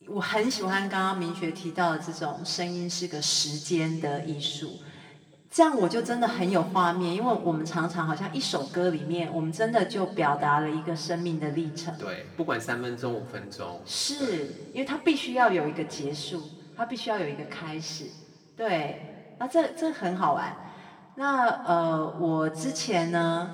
我很喜欢刚刚明学提到的这种声音，是个时间的艺术。这样我就真的很有画面，因为我们常常好像一首歌里面，我们真的就表达了一个生命的历程。对，不管三分钟、五分钟，是因为它必须要有一个结束，它必须要有一个开始。对，那、啊、这这很好玩。那呃，我之前呢